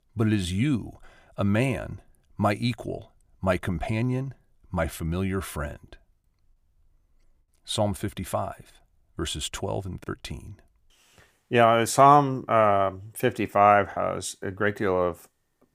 But it is you, a man, my equal, my companion, my familiar friend. Psalm 55, verses 12 and 13. Yeah, Psalm uh, 55 has a great deal of